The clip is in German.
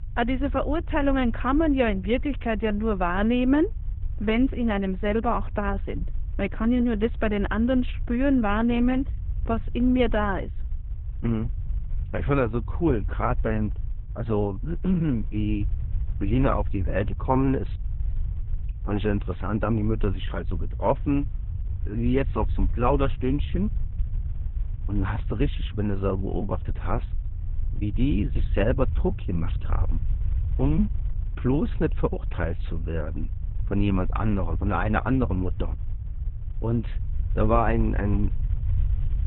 auch diese Verurteilungen kann man ja in Wirklichkeit ja nur wahrnehmen, wenn sie in einem selber auch da sind. Weil kann ja nur das bei den anderen spüren wahrnehmen, was in mir da ist. Mhm. Ich fand das so cool, gerade bei den, also wie auf die Welt gekommen ist, fand ich ja interessant, da haben die Mütter sich halt so getroffen, wie jetzt auch so ein Plauderstündchen. Und da hast du richtig, wenn du so beobachtet hast, wie die sich selber Druck gemacht haben, um bloß nicht verurteilt zu werden von jemand anderem, von einer anderen Mutter. Und da war ein, ein,